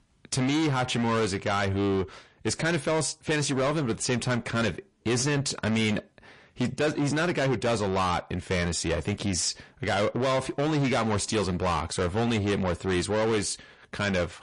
To me, Hachimura is a guy who is kind of fantasy relevant, but at the same time, kind of isn't. I mean, he does he's not a guy who does a lot in fantasy. I think he's a guy, well, if only he got more steals and blocks, or if only he hit more threes, we're always kind of